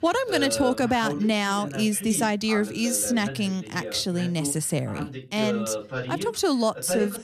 what I'm going to talk about now is this idea of is snacking actually necessary. And I've talked to lots of,